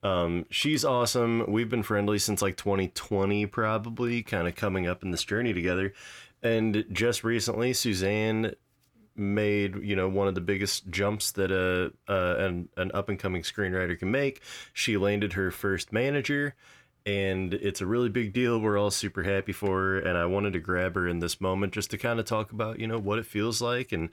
um she's awesome we've been friendly since like 2020 probably kind of coming up in this journey together and just recently suzanne made you know one of the biggest jumps that a, a an, an up-and-coming screenwriter can make she landed her first manager and it's a really big deal. We're all super happy for her. And I wanted to grab her in this moment just to kind of talk about, you know, what it feels like and